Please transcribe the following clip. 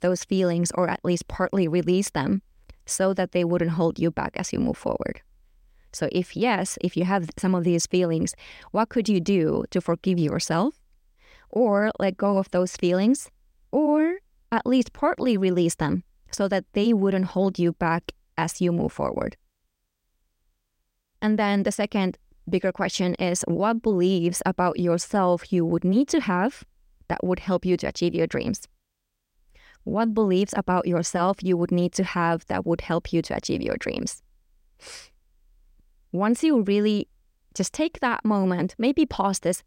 those feelings or at least partly release them? So that they wouldn't hold you back as you move forward. So, if yes, if you have some of these feelings, what could you do to forgive yourself or let go of those feelings or at least partly release them so that they wouldn't hold you back as you move forward? And then the second bigger question is what beliefs about yourself you would need to have that would help you to achieve your dreams? what beliefs about yourself you would need to have that would help you to achieve your dreams once you really just take that moment maybe pause this